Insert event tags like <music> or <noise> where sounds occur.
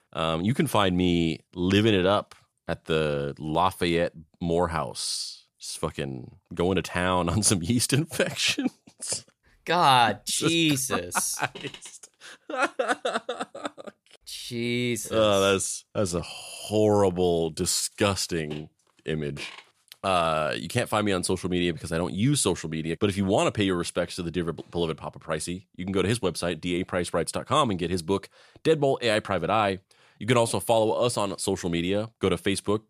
you can find me living it up at the Lafayette Morehouse. Just fucking going to town on some yeast infections. God, <laughs> <just> Jesus, <Christ. laughs> Jesus. Oh, that's that's a horrible, disgusting image. Uh, you can't find me on social media because I don't use social media. But if you want to pay your respects to the dear beloved Papa Pricey, you can go to his website, daprice and get his book, Deadbolt AI Private Eye. You can also follow us on social media. Go to Facebook,